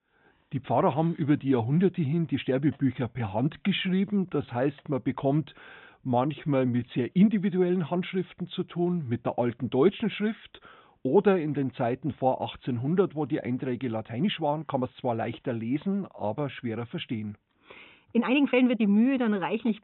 Die Pfarrer haben über die Jahrhunderte hin die Sterbebücher per Hand geschrieben, das heißt man bekommt manchmal mit sehr individuellen Handschriften zu tun, mit der alten deutschen Schrift oder in den Zeiten vor 1800, wo die Einträge lateinisch waren, kann man es zwar leichter lesen, aber schwerer verstehen. In einigen Fällen wird die Mühe dann reichlich